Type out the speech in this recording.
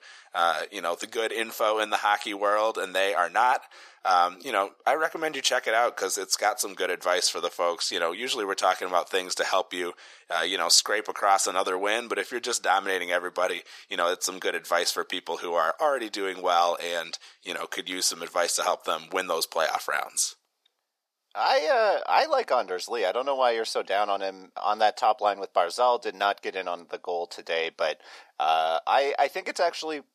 you know, the good info in the hockey world and they are not. Um, you know, I recommend you check it out because it's got some good advice for the folks. You know, usually we're talking about things to help you, uh, you know, scrape across another win, but if you're just dominating everybody, you know, it's some good advice for people who are already doing well and, you know, could use some advice to help them win those playoff rounds. I uh, I like Anders Lee. I don't know why you're so down on him on that top line with Barzal. Did not get in on the goal today, but uh, I I think it's actually